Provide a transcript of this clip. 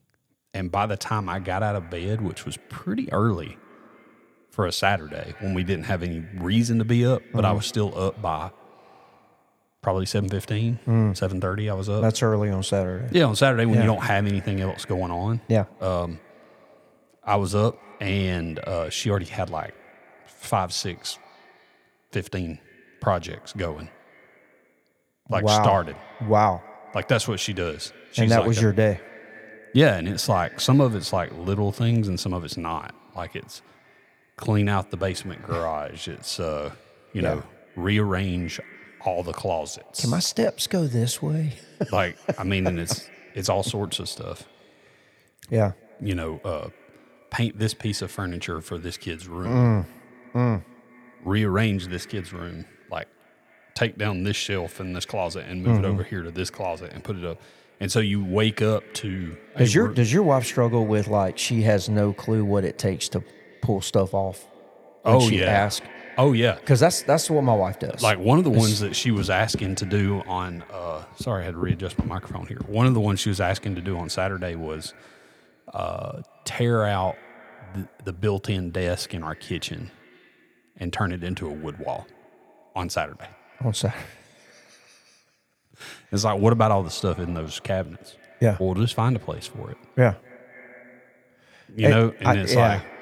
And by the time I got out of bed, which was pretty early for a Saturday when we didn't have any reason to be up, but mm. I was still up by probably 7.15, mm. 7.30 I was up. That's early on Saturday. Yeah, on Saturday when yeah. you don't have anything else going on. Yeah. Um, I was up and uh she already had like five six 15 projects going like wow. started wow like that's what she does She's and that like was a, your day yeah and it's like some of it's like little things and some of it's not like it's clean out the basement garage it's uh you yeah. know rearrange all the closets can my steps go this way like i mean and it's it's all sorts of stuff yeah you know uh paint this piece of furniture for this kid's room, mm, mm. rearrange this kid's room, like take down this shelf and this closet and move mm. it over here to this closet and put it up. And so you wake up to. Does room. your, does your wife struggle with like, she has no clue what it takes to pull stuff off. Oh and she yeah. Ask? Oh yeah. Cause that's, that's what my wife does. Like one of the it's, ones that she was asking to do on, uh, sorry, I had to readjust my microphone here. One of the ones she was asking to do on Saturday was uh, tear out, the, the built-in desk in our kitchen, and turn it into a wood wall, on Saturday. On Saturday, it's like what about all the stuff in those cabinets? Yeah, we'll, we'll just find a place for it. Yeah, you it, know, and I, it's I, like, yeah.